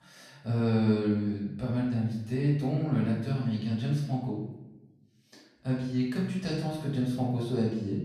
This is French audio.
pas mal d'invités, dont l'acteur américain James Franco habillé comme tu t'attends ce que James Franco soit habillé,